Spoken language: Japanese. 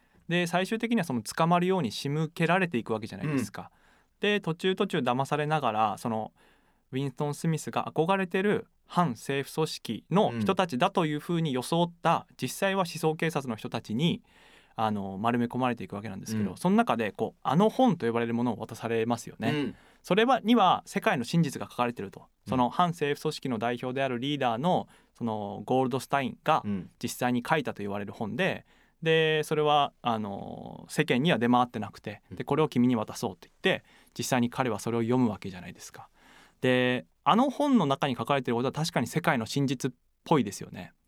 で最終的にはその捕まるように仕向けられていくわけじゃないですか、うん。で途中途中騙されながらそのウィンストン・スミスが憧れてる反政府組織の人たちだというふうに装った実際は思想警察の人たちにあの丸め込まれていくわけなんですけどその中でこうあの本と呼ばれるものを渡されますよね、うん。それには世界の真実が書かれているとその反政府組織の代表であるリーダーの,そのゴールドスタインが実際に書いたと言われる本で,、うん、でそれはあの世間には出回ってなくてでこれを君に渡そうって言って実際に彼はそれを読むわけじゃないですか。であの本の中に書かれていることは確かに世界の真実っぽいですよね